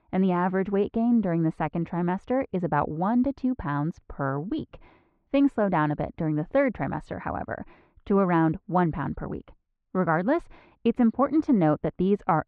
and the average weight gain during the second trimester is about 1 to 2 pounds per week. Things slow down a bit during the third trimester, however. To around one pound per week. Regardless, it's important to note that these are